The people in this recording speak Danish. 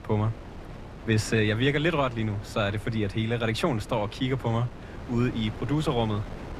på mig. Hvis jeg virker lidt rødt lige nu, så er det fordi, at hele redaktionen står og kigger på mig ude i producerummet,